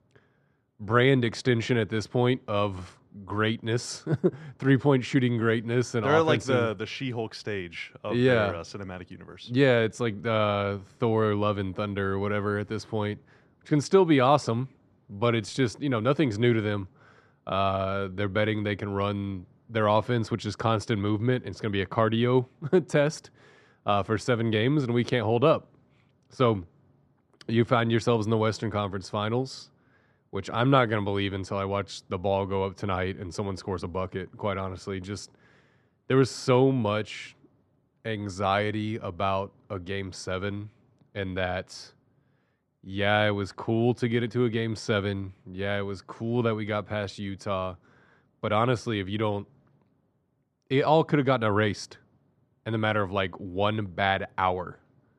brand extension at this point of... Greatness, three point shooting greatness, and they're like the the She Hulk stage of yeah. the uh, cinematic universe. Yeah, it's like the uh, Thor Love and Thunder or whatever at this point, which can still be awesome, but it's just you know nothing's new to them. uh They're betting they can run their offense, which is constant movement. It's going to be a cardio test uh for seven games, and we can't hold up. So, you find yourselves in the Western Conference Finals. Which I'm not gonna believe until I watch the ball go up tonight and someone scores a bucket, quite honestly. Just, there was so much anxiety about a game seven, and that, yeah, it was cool to get it to a game seven. Yeah, it was cool that we got past Utah. But honestly, if you don't, it all could have gotten erased in the matter of like one bad hour.